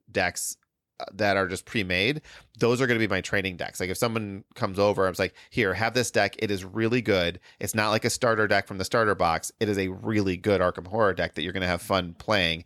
decks that are just pre-made those are going to be my training decks like if someone comes over i'm like here have this deck it is really good it's not like a starter deck from the starter box it is a really good arkham horror deck that you're going to have fun playing